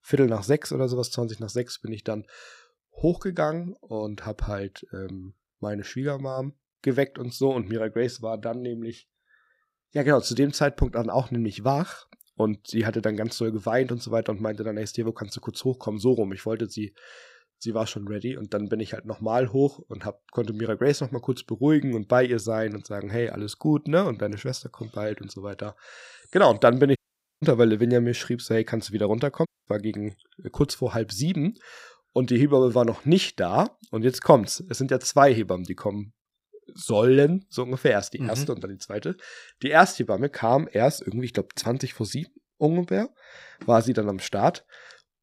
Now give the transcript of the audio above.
Viertel nach 6 oder sowas, 20 nach 6, bin ich dann hochgegangen und habe halt ähm, meine Schwiegermam geweckt und so. Und Mira Grace war dann nämlich, ja, genau, zu dem Zeitpunkt an auch nämlich wach und sie hatte dann ganz doll geweint und so weiter und meinte dann: Hey wo kannst du kurz hochkommen? So rum. Ich wollte sie, sie war schon ready und dann bin ich halt nochmal hoch und hab, konnte Mira Grace nochmal kurz beruhigen und bei ihr sein und sagen: Hey, alles gut, ne? Und deine Schwester kommt bald und so weiter. Genau, und dann bin ich runter, weil Lavinia ja mir schrieb: so, hey, kannst du wieder runterkommen? war gegen äh, kurz vor halb sieben. Und die Hebamme war noch nicht da. Und jetzt kommt's. Es sind ja zwei Hebammen, die kommen sollen. So ungefähr erst die erste mhm. und dann die zweite. Die erste Hebamme kam erst irgendwie, ich glaube 20 vor sieben ungefähr, war sie dann am Start.